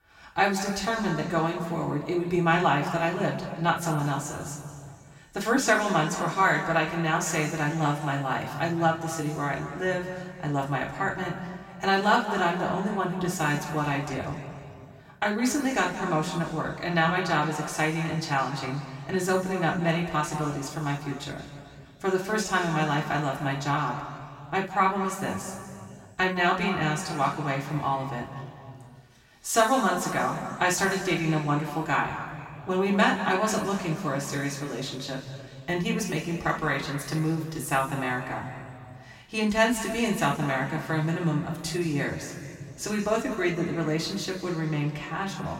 I was determined that going forward, it would be my life that I lived, not someone else's. The first several months were hard, but I can now say that I love my life. I love the city where I live. I love my apartment. And I love that I'm the only one who decides what I do. I recently got a promotion at work, and now my job is exciting and challenging and is opening up many possibilities for my future. For the first time in my life, I love my job. My problem is this I'm now being asked to walk away from all of it. Several months ago, I started dating a wonderful guy. When we met, I wasn't looking for a serious relationship, and he was making preparations to move to South America. He intends to be in South America for a minimum of two years, so we both agreed that the relationship would remain casual